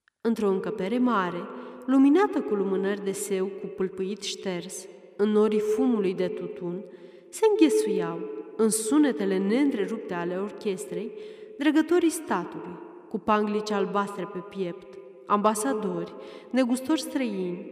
Într-o încăpere mare, luminată cu lumânări de seu cu pâlpâit șters, în norii fumului de tutun, se înghesuiau, în sunetele neîntrerupte ale orchestrei, drăgătorii statului, cu panglice albastre pe piept, ambasadori, negustori străini,